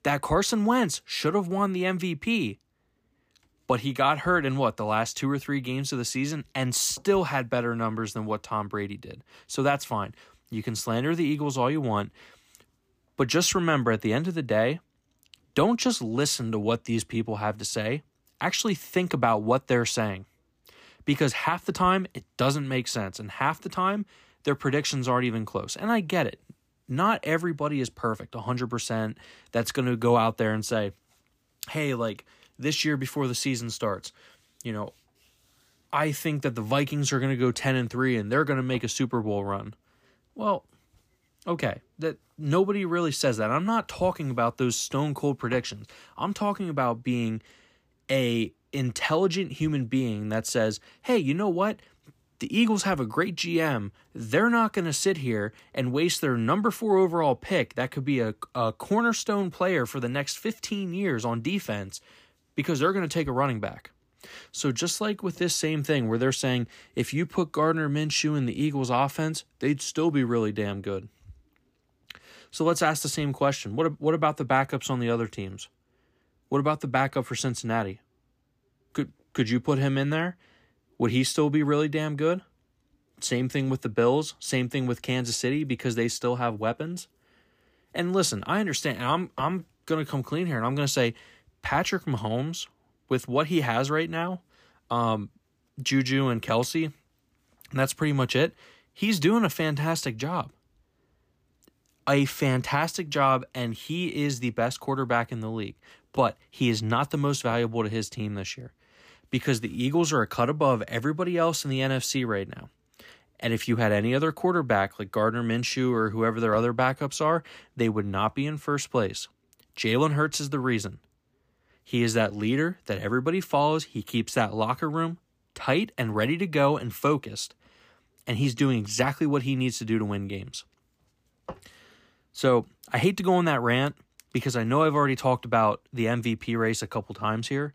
that Carson Wentz should have won the MVP, but he got hurt in what the last two or three games of the season, and still had better numbers than what Tom Brady did. So that's fine. You can slander the Eagles all you want." But just remember at the end of the day, don't just listen to what these people have to say. Actually think about what they're saying. Because half the time it doesn't make sense and half the time their predictions aren't even close. And I get it. Not everybody is perfect. 100% that's going to go out there and say, "Hey, like this year before the season starts, you know, I think that the Vikings are going to go 10 and 3 and they're going to make a Super Bowl run." Well, Okay, that nobody really says that. I'm not talking about those stone cold predictions. I'm talking about being an intelligent human being that says, Hey, you know what? The Eagles have a great GM. They're not gonna sit here and waste their number four overall pick that could be a, a cornerstone player for the next fifteen years on defense because they're gonna take a running back. So just like with this same thing where they're saying if you put Gardner Minshew in the Eagles offense, they'd still be really damn good. So let's ask the same question. What, what about the backups on the other teams? What about the backup for Cincinnati? Could, could you put him in there? Would he still be really damn good? Same thing with the Bills. Same thing with Kansas City because they still have weapons. And listen, I understand. And I'm, I'm going to come clean here and I'm going to say Patrick Mahomes, with what he has right now, um, Juju and Kelsey, and that's pretty much it. He's doing a fantastic job. A fantastic job, and he is the best quarterback in the league. But he is not the most valuable to his team this year because the Eagles are a cut above everybody else in the NFC right now. And if you had any other quarterback like Gardner Minshew or whoever their other backups are, they would not be in first place. Jalen Hurts is the reason. He is that leader that everybody follows. He keeps that locker room tight and ready to go and focused. And he's doing exactly what he needs to do to win games so i hate to go on that rant because i know i've already talked about the mvp race a couple times here